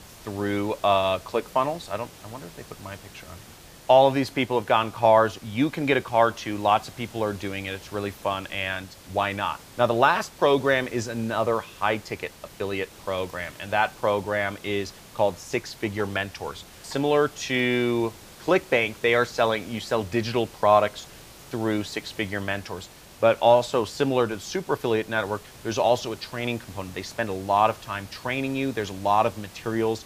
through uh, ClickFunnels. I don't I wonder if they put my picture on here. All of these people have gotten cars. You can get a car too. Lots of people are doing it, it's really fun. And why not? Now the last program is another high ticket affiliate program. And that program is called Six Figure Mentors. Similar to ClickBank, they are selling you sell digital products. Through six figure mentors, but also similar to the super affiliate network, there's also a training component. They spend a lot of time training you, there's a lot of materials